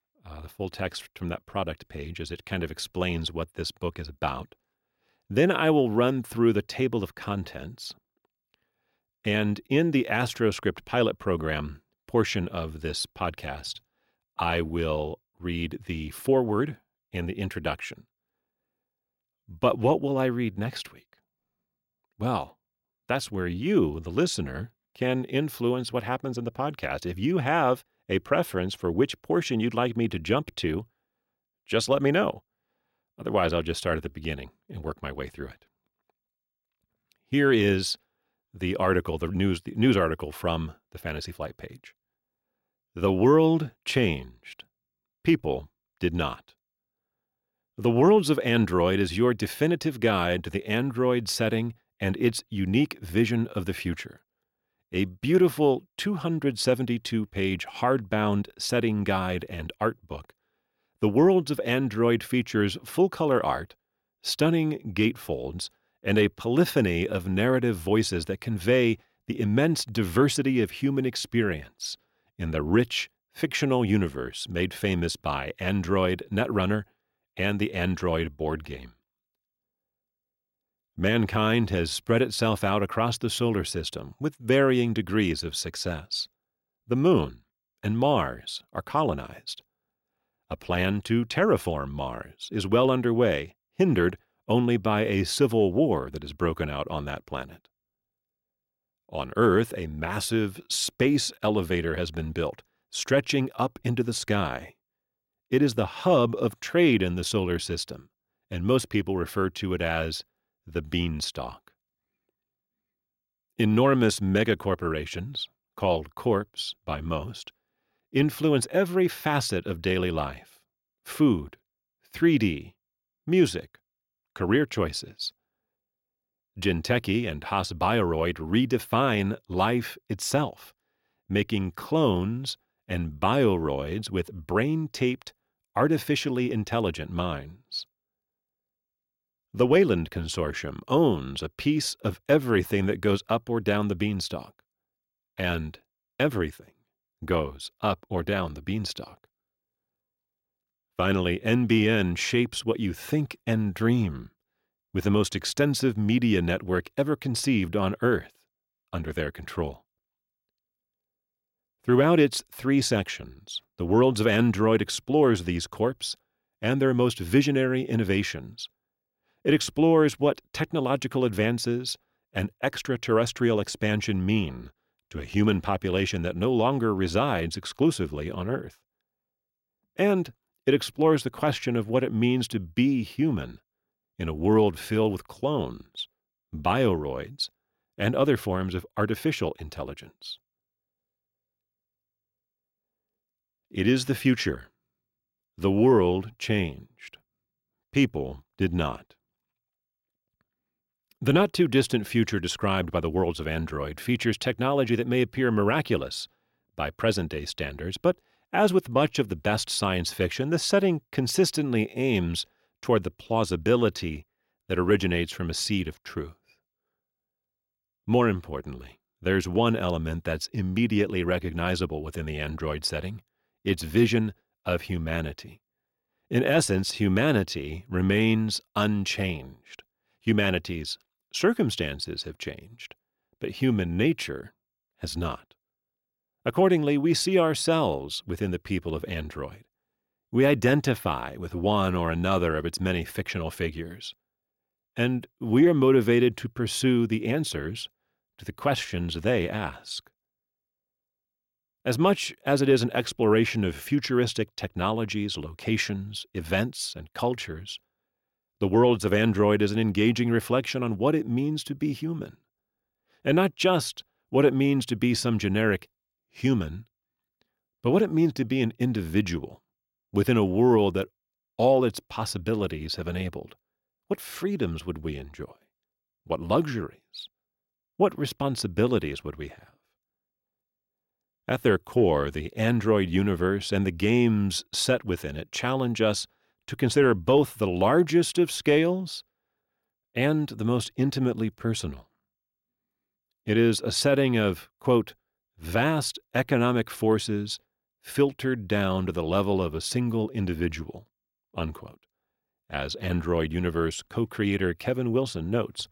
uh, the full text from that product page, as it kind of explains what this book is about. Then I will run through the table of contents. And in the Astroscript pilot program, Portion of this podcast, I will read the foreword and the introduction. But what will I read next week? Well, that's where you, the listener, can influence what happens in the podcast. If you have a preference for which portion you'd like me to jump to, just let me know. Otherwise, I'll just start at the beginning and work my way through it. Here is the article, the news, the news article from the Fantasy Flight page. The world changed. People did not. The Worlds of Android is your definitive guide to the Android setting and its unique vision of the future. A beautiful 272 page hardbound setting guide and art book, The Worlds of Android features full color art, stunning gatefolds, and a polyphony of narrative voices that convey the immense diversity of human experience. In the rich, fictional universe made famous by Android Netrunner and the Android board game, mankind has spread itself out across the solar system with varying degrees of success. The moon and Mars are colonized. A plan to terraform Mars is well underway, hindered only by a civil war that has broken out on that planet. On Earth, a massive space elevator has been built, stretching up into the sky. It is the hub of trade in the solar system, and most people refer to it as the beanstalk. Enormous megacorporations, called corpse by most, influence every facet of daily life food, 3D, music, career choices. Gentechi and Haas Bioroid redefine life itself, making clones and bioroids with brain taped, artificially intelligent minds. The Wayland Consortium owns a piece of everything that goes up or down the beanstalk, and everything goes up or down the beanstalk. Finally, NBN shapes what you think and dream. With the most extensive media network ever conceived on Earth under their control. Throughout its three sections, The Worlds of Android explores these corps and their most visionary innovations. It explores what technological advances and extraterrestrial expansion mean to a human population that no longer resides exclusively on Earth. And it explores the question of what it means to be human. In a world filled with clones, bioroids, and other forms of artificial intelligence. It is the future. The world changed. People did not. The not too distant future described by The Worlds of Android features technology that may appear miraculous by present day standards, but as with much of the best science fiction, the setting consistently aims. Toward the plausibility that originates from a seed of truth. More importantly, there's one element that's immediately recognizable within the Android setting its vision of humanity. In essence, humanity remains unchanged. Humanity's circumstances have changed, but human nature has not. Accordingly, we see ourselves within the people of Android. We identify with one or another of its many fictional figures, and we are motivated to pursue the answers to the questions they ask. As much as it is an exploration of futuristic technologies, locations, events, and cultures, The Worlds of Android is an engaging reflection on what it means to be human, and not just what it means to be some generic human, but what it means to be an individual. Within a world that all its possibilities have enabled, what freedoms would we enjoy? What luxuries? What responsibilities would we have? At their core, the Android universe and the games set within it challenge us to consider both the largest of scales and the most intimately personal. It is a setting of, quote, vast economic forces. Filtered down to the level of a single individual, unquote, as Android Universe co creator Kevin Wilson notes